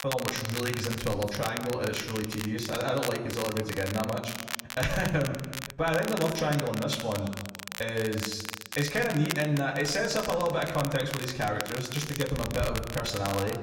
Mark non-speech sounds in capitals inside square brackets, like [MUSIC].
which really goes into a love triangle, and it's really tedious. I don't like Godzilla Raids again that much, [LAUGHS] but I think the love triangle in this one is it's kind of neat in that it sets up a little bit of context for these characters, just to give them a bit of personality,